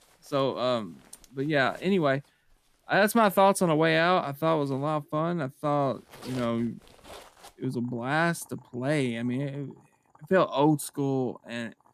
so um, but yeah anyway that's my thoughts on a way out i thought it was a lot of fun i thought you know it was a blast to play. I mean, it, it felt old school, and